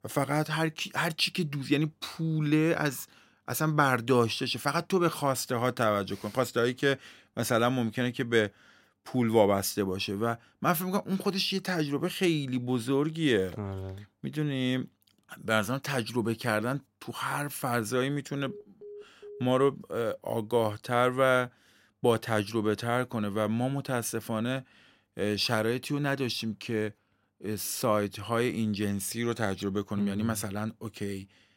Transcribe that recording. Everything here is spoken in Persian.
و فقط هر, هر چی که دوز یعنی پوله از اصلا برداشتشه فقط تو به خواسته ها توجه کن خواسته هایی که مثلا ممکنه که به پول وابسته باشه و من فکر میکنم اون خودش یه تجربه خیلی بزرگیه میدونی برزن تجربه کردن تو هر فضایی میتونه ما رو آگاه تر و با تجربه تر کنه و ما متاسفانه شرایطی رو نداشتیم که سایت های این جنسی رو تجربه کنیم یعنی مثلا اوکی